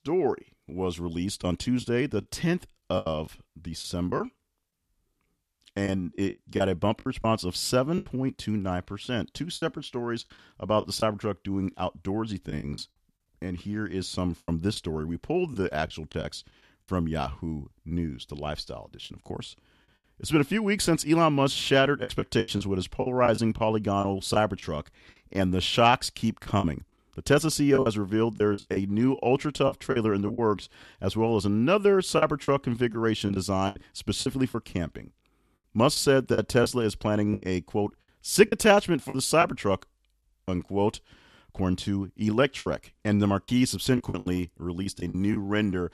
was released on Tuesday, the 10th of December, and it got a bumper response of 7.29%. Two separate stories about the Cybertruck doing outdoorsy things. And here is some from this story. We pulled the actual text from Yahoo News, the lifestyle edition, of course. It's been a few weeks since Elon Musk shattered expectations with his polarizing polygonal Cybertruck, and the shocks keep coming. The Tesla CEO has revealed there's a new Ultra Tough trailer in the works, as well as another Cybertruck configuration designed specifically for camping. Musk said that Tesla is planning a, quote, sick attachment for the Cybertruck, unquote according to electric, and the marquee subsequently released a new render